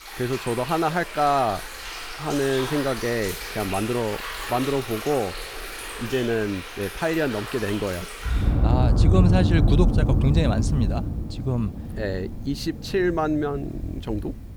그래서 저도 하나 할까 하는 생각에 그냥 만들어 만들어 보고 이제는 네, 8년 넘게 된 거예요. 아, 지금 사실 구독자가 굉장히 많습니다. 지금, 네, 27만 명